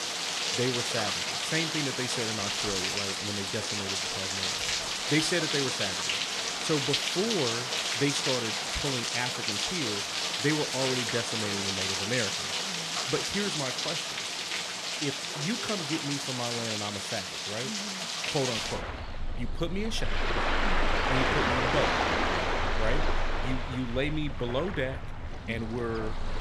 they were savages same thing that they said in australia right when they decimated the tasmanian they said that they were savages so before they started pulling africans here they were already decimating the native americans mm. but here's my question if you come get me from my land and i'm a savage right mm-hmm. quote unquote you put me in shackles, right? And you put me on a boat, right? Right. You you lay me below deck, and mm-hmm. we're